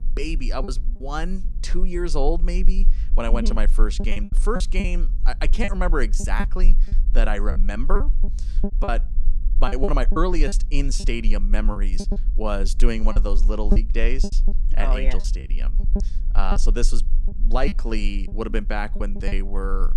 baby i was one two years old maybe when i mm-hmm. went to my first game the first game i, I can't remember exactly that i remember but my, one of my earliest in stadium memories was doing one of those little league days at oh, angel yeah. stadium uh, so this was likely would have been back when they were